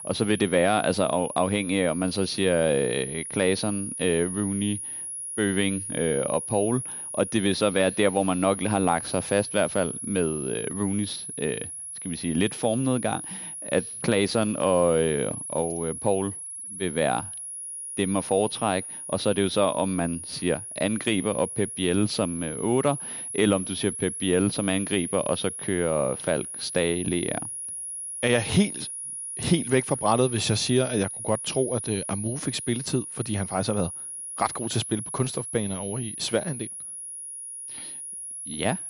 Og så vil det være altså afhængig af, om man så siger uh, Klasen, uh, Rooney, Bøving uh, og Paul, Og det vil så være der, hvor man nok lige har lagt sig fast, i hvert fald med uh, Rooney's... Uh, skal vi sige, lidt formnedgang, gang, at Klaseren og, og, Paul vil være dem at foretrække. Og så er det jo så, om man siger angriber og Pep som otter, eller om du siger Pep som angriber, og så kører Falk stadig læger. Er jeg helt, helt væk fra brættet, hvis jeg siger, at jeg kunne godt tro, at Amur fik spilletid, fordi han faktisk har været ret god til at spille på kunststofbaner over i Sverige en del? Ja,